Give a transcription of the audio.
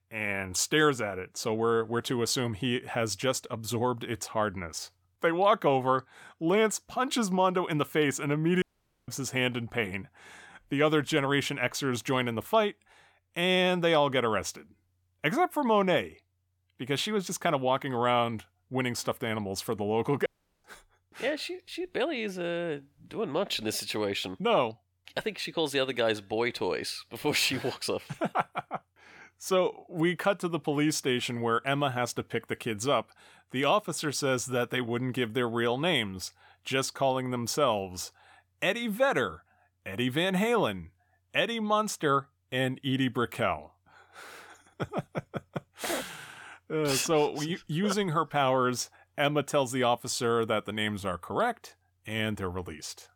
and stares at it, so we're, we're to assume he has just absorbed its hardness. They walk over, Lance punches Mondo in the face and immediately grabs his hand in pain. The other Generation Xers join in the fight, and they all get arrested. Except for Monet, because she was just kind of walking around winning stuffed animals for the local guys. Yeah, she she barely is uh, doing much in this situation. No, I think she calls the other guys boy toys before she walks off. <up. laughs> so we cut to the police station where Emma has to pick the kids up. The officer says that they wouldn't give their real names, just calling themselves Eddie Vetter, Eddie Van Halen, Eddie Monster, and Edie Brickell. uh, so using her powers. Emma tells the officer that the names are correct and they're released.